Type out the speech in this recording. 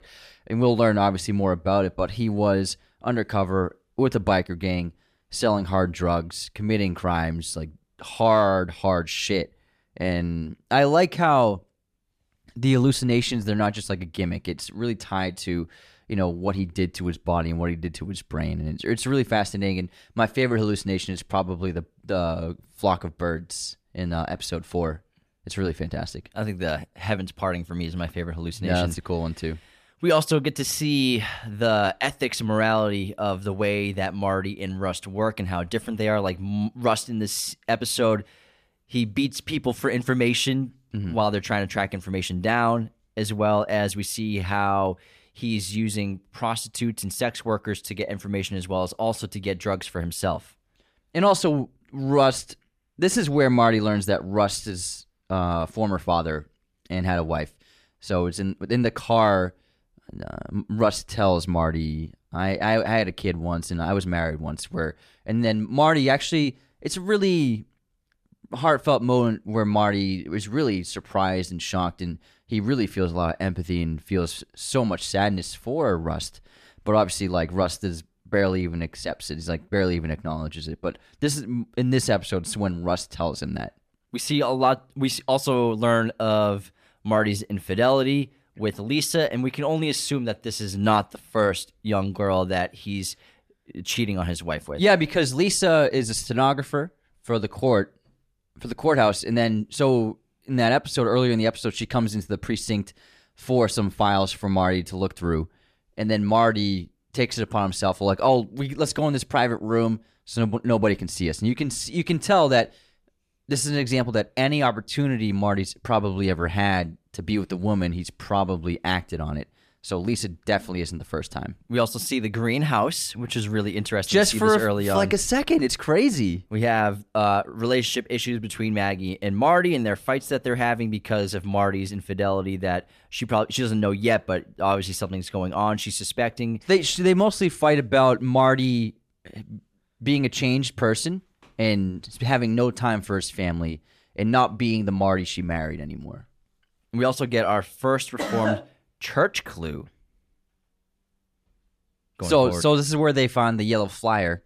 And we'll learn obviously more about it. But he was undercover with a biker gang, selling hard drugs, committing crimes, like hard, hard shit. And I like how. The hallucinations—they're not just like a gimmick. It's really tied to, you know, what he did to his body and what he did to his brain, and it's, it's really fascinating. And my favorite hallucination is probably the the flock of birds in uh, episode four. It's really fantastic. I think the heavens parting for me is my favorite hallucination. Yeah, that's a cool one too. We also get to see the ethics and morality of the way that Marty and Rust work, and how different they are. Like Rust in this episode he beats people for information mm-hmm. while they're trying to track information down as well as we see how he's using prostitutes and sex workers to get information as well as also to get drugs for himself and also rust this is where marty learns that rust is a uh, former father and had a wife so it's in, in the car uh, rust tells marty I, I, I had a kid once and i was married once where and then marty actually it's really heartfelt moment where marty was really surprised and shocked and he really feels a lot of empathy and feels so much sadness for rust but obviously like rust is barely even accepts it he's like barely even acknowledges it but this is in this episode it's when rust tells him that we see a lot we also learn of marty's infidelity with lisa and we can only assume that this is not the first young girl that he's cheating on his wife with yeah because lisa is a stenographer for the court for the courthouse, and then so in that episode earlier in the episode, she comes into the precinct for some files for Marty to look through, and then Marty takes it upon himself, like, "Oh, we, let's go in this private room so no, nobody can see us." And you can see, you can tell that this is an example that any opportunity Marty's probably ever had to be with the woman, he's probably acted on it. So Lisa definitely isn't the first time. We also see the greenhouse, which is really interesting to see this early on. Just for like a second, it's crazy. We have uh, relationship issues between Maggie and Marty and their fights that they're having because of Marty's infidelity that she probably she doesn't know yet, but obviously something's going on, she's suspecting. They they mostly fight about Marty being a changed person and having no time for his family and not being the Marty she married anymore. And we also get our first reformed Church clue. Going so, forward. so this is where they find the yellow flyer